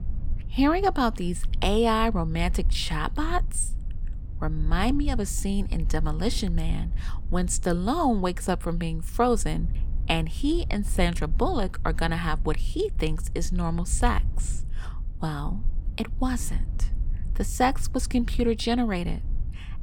hearing about these ai romantic chatbots remind me of a scene in demolition man when stallone wakes up from being frozen and he and sandra bullock are gonna have what he thinks is normal sex well it wasn't the sex was computer generated